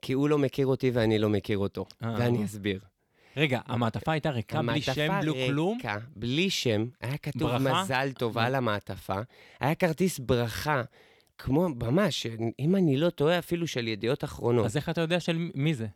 כי הוא לא מכיר אותי ואני לא מכיר אותו, 아-a. ואני אסביר. רגע, המעטפה הייתה ריקה המעטפה בלי שם, ריקה, בלי שם, ריקה, כלום? המעטפה ריקה, בלי שם. היה כתוב ברכה. מזל טוב על המעטפה. היה כרטיס ברכה, כמו ממש, אם אני לא טועה, אפילו של ידיעות אחרונות. אז איך אתה יודע של מי